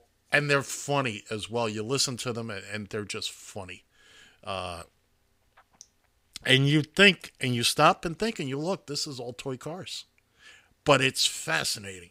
And they're funny as well. You listen to them, and and they're just funny. Uh, And you think, and you stop and think, and you look. This is all toy cars, but it's